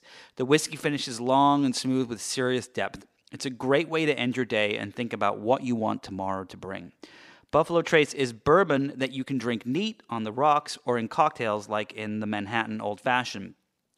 The whiskey finishes long and smooth with serious depth. It's a great way to end your day and think about what you want tomorrow to bring. Buffalo Trace is bourbon that you can drink neat on the rocks or in cocktails like in the Manhattan Old Fashioned.